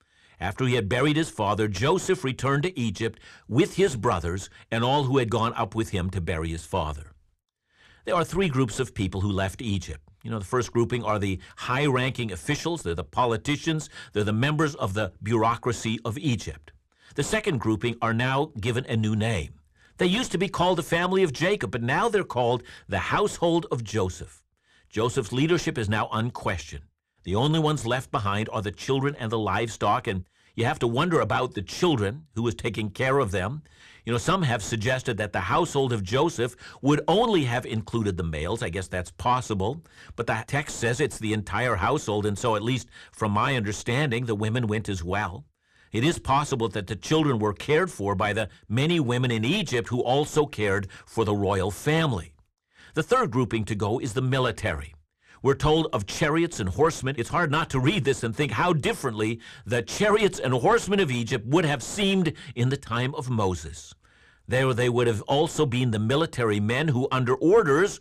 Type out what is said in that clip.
After he had buried his father, Joseph returned to Egypt with his brothers and all who had gone up with him to bury his father. There are three groups of people who left Egypt. You know, the first grouping are the high ranking officials, they're the politicians, they're the members of the bureaucracy of Egypt. The second grouping are now given a new name. They used to be called the family of Jacob, but now they're called the household of Joseph. Joseph's leadership is now unquestioned. The only ones left behind are the children and the livestock, and you have to wonder about the children who was taking care of them. You know, some have suggested that the household of Joseph would only have included the males. I guess that's possible. But the text says it's the entire household, and so, at least from my understanding, the women went as well. It is possible that the children were cared for by the many women in Egypt who also cared for the royal family. The third grouping to go is the military. We're told of chariots and horsemen. It's hard not to read this and think how differently the chariots and horsemen of Egypt would have seemed in the time of Moses. There they, they would have also been the military men who, under orders,